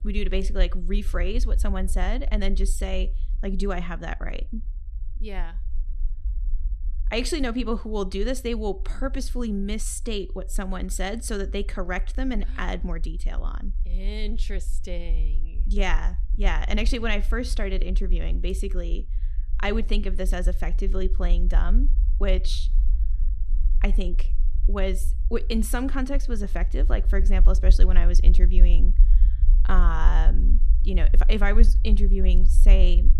we do to basically like rephrase what someone said and then just say like, do I have that right? Yeah. I actually know people who will do this. They will purposefully misstate what someone said so that they correct them and add more detail on. Interesting. Yeah, yeah. And actually, when I first started interviewing, basically, I would think of this as effectively playing dumb, which I think was in some context was effective. Like, for example, especially when I was interviewing, um, you know, if if I was interviewing, say.